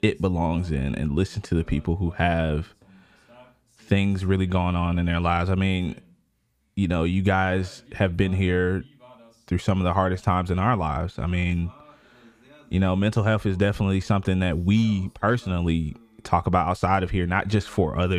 it belongs in, and listen to the people who have things really going on in their lives. I mean, you know, you guys have been here through some of the hardest times in our lives. I mean, you know, mental health is definitely something that we personally talk about outside of here, not just for